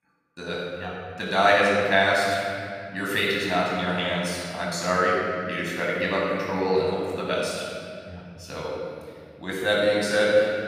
yeah the die has been cast your fate is not in your hands i'm sorry you just gotta give up control and hope for the best yeah so with that being said